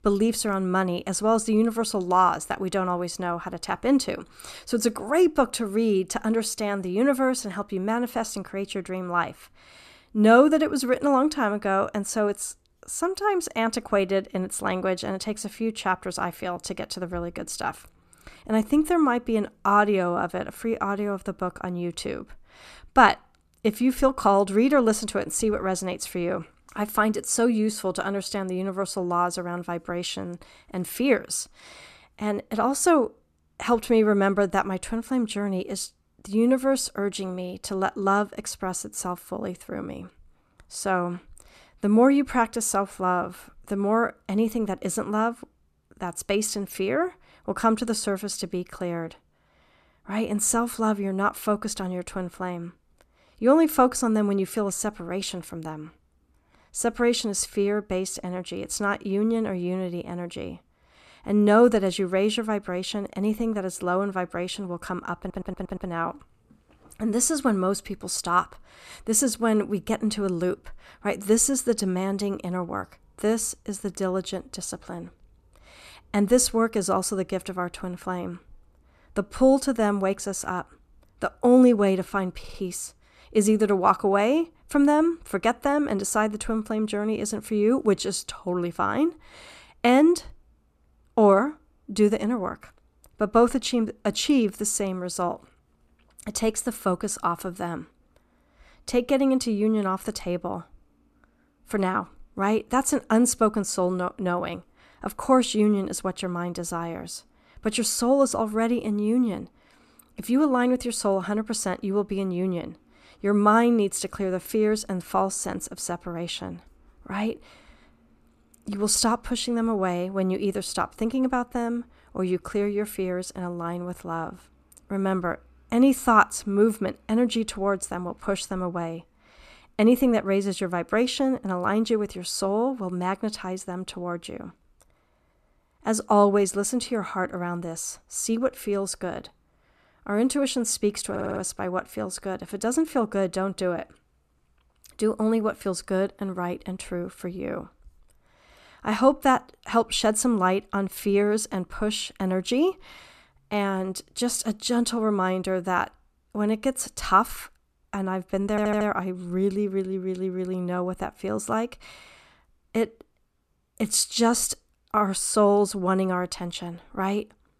beliefs around money as well as the universal laws that we don't always know how to tap into. So, it's a great book to read to understand the universe and help you manifest and create your dream life. Know that it was written a long time ago, and so it's Sometimes antiquated in its language, and it takes a few chapters, I feel, to get to the really good stuff. And I think there might be an audio of it, a free audio of the book on YouTube. But if you feel called, read or listen to it and see what resonates for you. I find it so useful to understand the universal laws around vibration and fears. And it also helped me remember that my twin flame journey is the universe urging me to let love express itself fully through me. So, the more you practice self love, the more anything that isn't love, that's based in fear, will come to the surface to be cleared. Right? In self love, you're not focused on your twin flame. You only focus on them when you feel a separation from them. Separation is fear based energy, it's not union or unity energy. And know that as you raise your vibration, anything that is low in vibration will come up and out. And this is when most people stop. This is when we get into a loop, right? This is the demanding inner work. This is the diligent discipline. And this work is also the gift of our twin flame. The pull to them wakes us up. The only way to find peace is either to walk away from them, forget them and decide the twin flame journey isn't for you, which is totally fine, and or do the inner work. But both achieve, achieve the same result. It takes the focus off of them. Take getting into union off the table for now, right? That's an unspoken soul no- knowing. Of course, union is what your mind desires, but your soul is already in union. If you align with your soul 100%, you will be in union. Your mind needs to clear the fears and false sense of separation, right? You will stop pushing them away when you either stop thinking about them or you clear your fears and align with love. Remember, any thoughts, movement, energy towards them will push them away. Anything that raises your vibration and aligns you with your soul will magnetize them toward you. As always, listen to your heart around this. See what feels good. Our intuition speaks to us by what feels good. If it doesn't feel good, don't do it. Do only what feels good and right and true for you. I hope that helped shed some light on fears and push energy and just a gentle reminder that when it gets tough and i've been there, i really, really, really, really know what that feels like. It, it's just our souls wanting our attention, right?